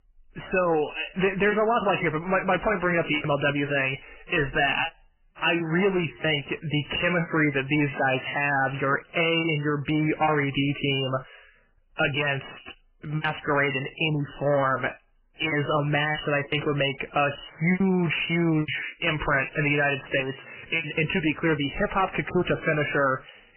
so th- there's a lot to like here. But my my point bringing up the MLW thing is that I really think the chemistry that these guys have your A and your B Red team against Masquerade in any form. Is a match that I think would make a huge, huge imprint in the United States. And and to be clear, the hip hop Kakuta finisher